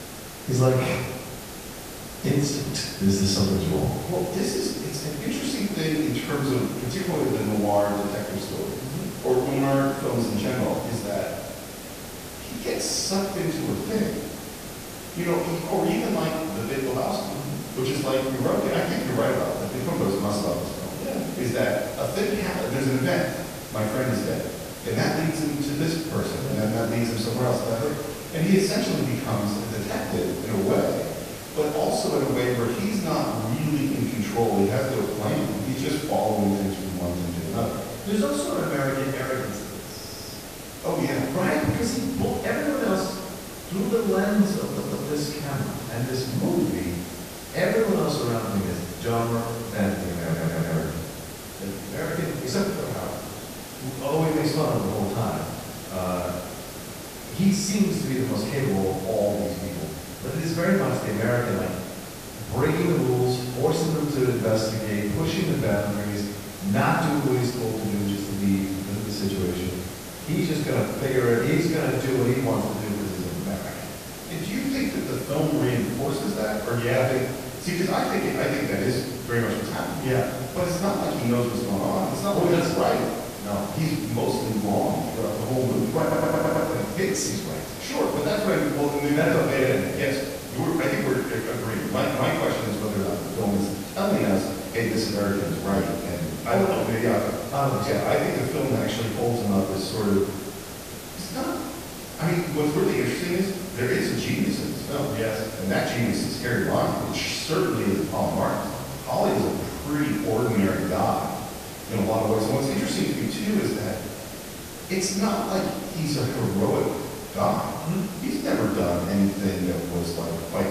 he's like instinct is this something's wrong well this is it's an interesting thing in terms of particularly the noir detective stories mm-hmm. or noir films in general is that he gets sucked into a thing you know, or even like The Big Lebowski, mm-hmm. which is like, your rug, I think you're right about that. The Cone Brothers must love this film. Yeah. Is that a thing, ha- there's an event. My friend is dead. And that leads him to this person. Yeah. And then that leads him somewhere else. and he essentially becomes a detective in a way, but also in a way where he's not really in control. He has no plan. He's yeah. just following things from one thing to another. There's also an American arrogance to this. Oh, yeah. Right? Because he, bull- everyone else through the lens of this camera and this movie, everyone else around him is dumber than the american. that the american, except for trevor howard, of course, who, although he makes fun of the whole time, uh, he seems to be the most capable of all these people. but it is very much the american, like breaking the rules, forcing them to investigate, pushing the boundaries, not doing what he's told to do, which is to leave because of the situation. he's just going to figure it. he's going to do what he wants to do because he's american. And Do you think that the film reinforces that, or do yeah. you think? See, because I think it, I think that is very much what's happening. Yeah, but it's not like he knows what's going on. It's not well, like he he's not. He's right. No, he's mostly wrong throughout the whole movie. Right, but he thinks he's right. Sure, but that's what I'm. Well, maybe that's that, what I'm maybe getting it, at. Is. Yes, we're, I think we're uh, agreeing. My my question is whether or not the film is telling us, "Hey, this American is right," and I oh, don't no. think. No, yeah. Okay. I don't think so. Yeah, I think the film actually holds him up as sort of. He's not. I mean, what's really interesting is there is a genius in this film. Yes, and that genius is Harry Lyme. It mm-hmm. certainly isn't Holly Martin's. No, Holly is a pretty ordinary guy in a lot of ways. And what's interesting to me too is that it's not like he's a heroic guy. Mm-hmm. He's never done anything that was like fight